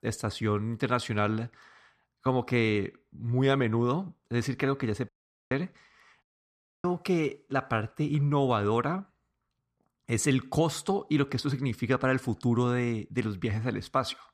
estación internacional, como que muy a menudo. Es decir, que es algo que ya se hacer. creo que la parte innovadora es el costo y lo que esto significa para el futuro de, de los viajes al espacio.